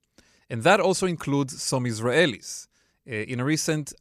And that also includes some Israelis. In a recent